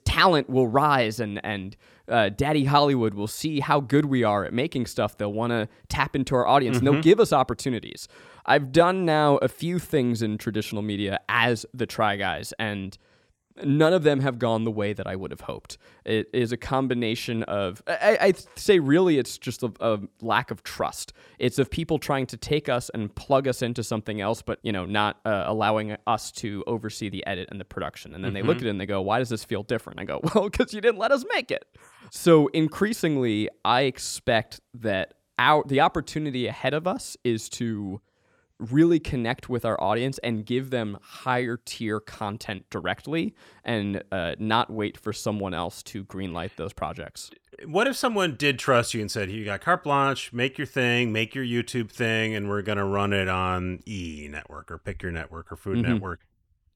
talent will rise and and uh, daddy Hollywood will see how good we are at making stuff. They'll want to tap into our audience. Mm-hmm. And they'll give us opportunities. I've done now a few things in traditional media as the try guys and none of them have gone the way that i would have hoped it is a combination of i, I say really it's just a, a lack of trust it's of people trying to take us and plug us into something else but you know not uh, allowing us to oversee the edit and the production and then mm-hmm. they look at it and they go why does this feel different i go well because you didn't let us make it so increasingly i expect that our the opportunity ahead of us is to really connect with our audience and give them higher tier content directly and uh, not wait for someone else to greenlight those projects what if someone did trust you and said hey, you got carte blanche make your thing make your youtube thing and we're going to run it on e-network or pick your network or food mm-hmm. network